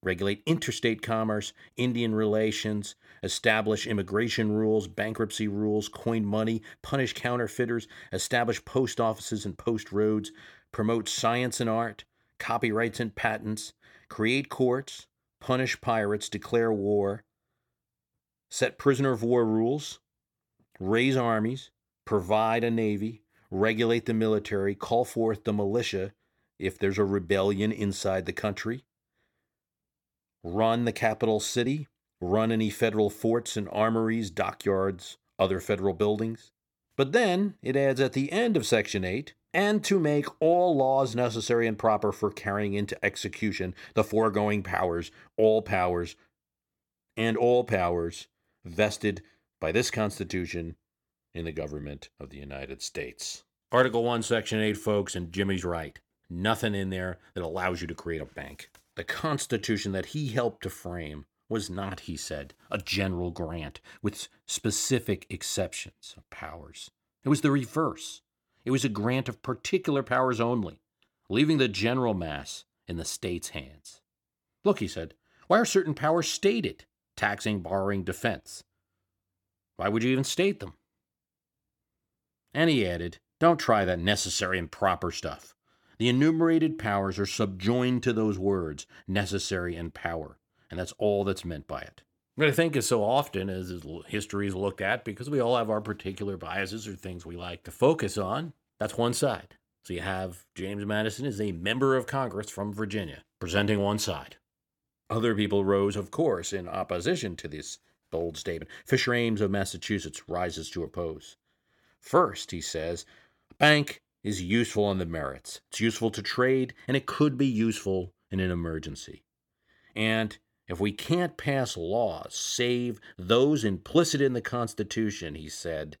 Regulate interstate commerce, Indian relations, establish immigration rules, bankruptcy rules, coin money, punish counterfeiters, establish post offices and post roads, promote science and art, copyrights and patents, create courts, punish pirates, declare war, set prisoner of war rules, raise armies, provide a navy, regulate the military, call forth the militia if there's a rebellion inside the country. Run the capital city, run any federal forts and armories, dockyards, other federal buildings. But then it adds at the end of Section 8, and to make all laws necessary and proper for carrying into execution the foregoing powers, all powers, and all powers vested by this Constitution in the government of the United States. Article 1, Section 8, folks, and Jimmy's right. Nothing in there that allows you to create a bank. The Constitution that he helped to frame was not, he said, a general grant with specific exceptions of powers. It was the reverse. It was a grant of particular powers only, leaving the general mass in the state's hands. Look, he said, why are certain powers stated? Taxing, borrowing, defense. Why would you even state them? And he added, don't try that necessary and proper stuff. The enumerated powers are subjoined to those words necessary and power, and that's all that's meant by it. What I think is so often, as history is looked at, because we all have our particular biases or things we like to focus on, that's one side. So you have James Madison as a member of Congress from Virginia, presenting one side. Other people rose, of course, in opposition to this bold statement. Fisher Ames of Massachusetts rises to oppose. First, he says, bank. Is useful on the merits. It's useful to trade, and it could be useful in an emergency. And if we can't pass laws, save those implicit in the Constitution, he said,